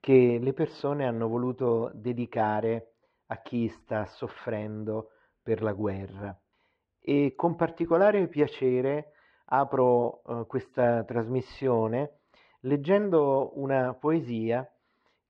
che le persone hanno voluto dedicare a chi sta soffrendo per la guerra. E con particolare piacere apro eh, questa trasmissione leggendo una poesia